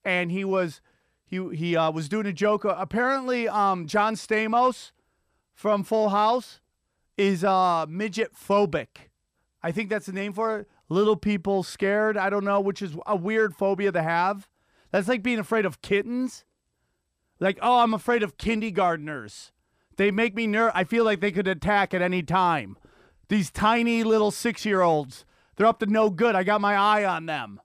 and he was he, he uh, was doing a joke apparently um, john stamos from full house is uh, midget phobic I think that's the name for it. Little people scared. I don't know which is a weird phobia to have. That's like being afraid of kittens. Like, oh, I'm afraid of kindergartners. They make me ner. I feel like they could attack at any time. These tiny little six-year-olds. They're up to no good. I got my eye on them.